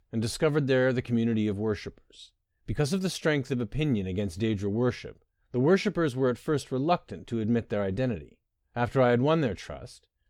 and discovered there the community of worshippers. Because of the strength of opinion against Daedra worship, the worshippers were at first reluctant to admit their identity. After I had won their trust,